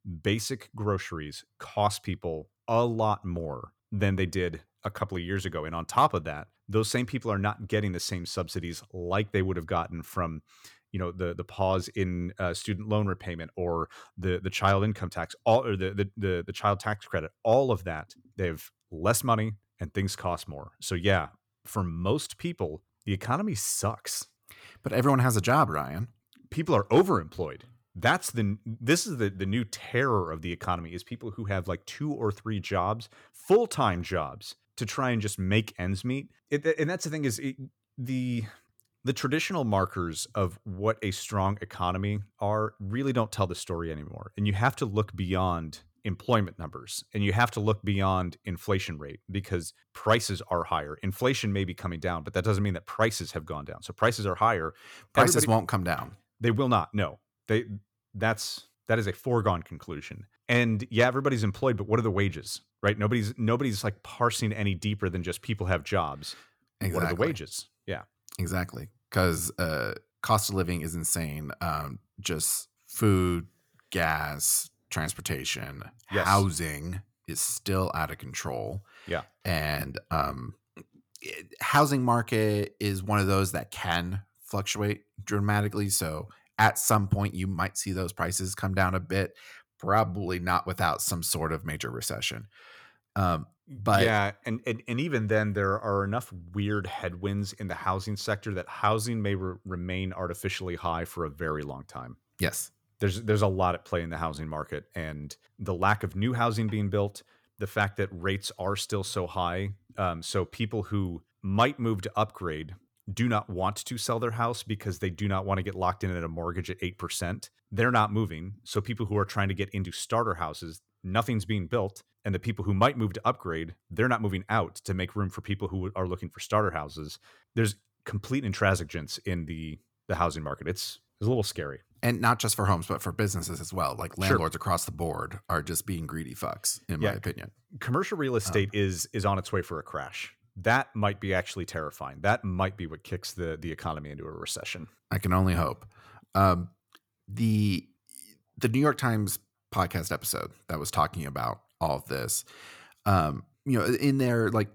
basic groceries cost people a lot more than they did a couple of years ago, and on top of that, those same people are not getting the same subsidies like they would have gotten from, you know, the the pause in uh, student loan repayment or the the child income tax all, or the, the the the child tax credit. All of that, they have less money and things cost more. So yeah, for most people, the economy sucks. But everyone has a job, Ryan. People are overemployed. That's the this is the the new terror of the economy is people who have like two or three jobs, full time jobs. To try and just make ends meet, it, and that's the thing is it, the the traditional markers of what a strong economy are really don't tell the story anymore. And you have to look beyond employment numbers, and you have to look beyond inflation rate because prices are higher. Inflation may be coming down, but that doesn't mean that prices have gone down. So prices are higher. Prices Everybody, won't come down. They will not. No, they. That's that is a foregone conclusion. And yeah, everybody's employed, but what are the wages? right nobody's nobody's like parsing any deeper than just people have jobs and exactly. what are the wages yeah exactly cuz uh, cost of living is insane um, just food gas transportation yes. housing is still out of control yeah and um it, housing market is one of those that can fluctuate dramatically so at some point you might see those prices come down a bit probably not without some sort of major recession um, but yeah and, and and even then there are enough weird headwinds in the housing sector that housing may re- remain artificially high for a very long time. yes there's there's a lot at play in the housing market and the lack of new housing being built, the fact that rates are still so high um, so people who might move to upgrade do not want to sell their house because they do not want to get locked in at a mortgage at eight percent. They're not moving. So people who are trying to get into starter houses, nothing's being built. And the people who might move to upgrade, they're not moving out to make room for people who are looking for starter houses. There's complete intransigence in the the housing market. It's, it's a little scary. And not just for homes, but for businesses as well. Like landlords sure. across the board are just being greedy fucks, in yeah, my opinion. Commercial real estate um, is is on its way for a crash. That might be actually terrifying. That might be what kicks the the economy into a recession. I can only hope. Um the the New York Times podcast episode that was talking about all of this um you know in there like